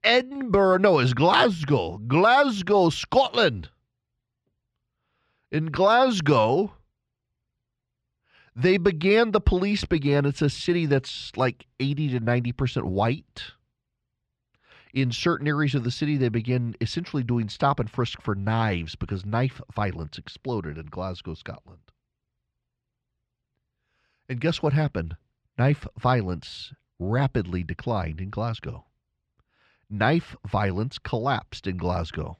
Edinburgh, no, it's Glasgow. Glasgow, Scotland. In Glasgow. They began, the police began. It's a city that's like 80 to 90% white. In certain areas of the city, they began essentially doing stop and frisk for knives because knife violence exploded in Glasgow, Scotland. And guess what happened? Knife violence rapidly declined in Glasgow. Knife violence collapsed in Glasgow.